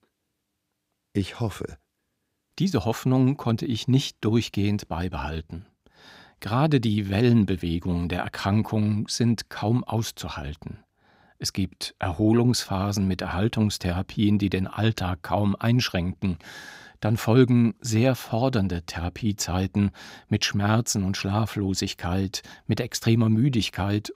Ich hoffe. Diese Hoffnung konnte ich nicht durchgehend beibehalten. Gerade die Wellenbewegungen der Erkrankung sind kaum auszuhalten. Es gibt Erholungsphasen mit Erhaltungstherapien, die den Alltag kaum einschränken, dann folgen sehr fordernde Therapiezeiten mit Schmerzen und Schlaflosigkeit, mit extremer Müdigkeit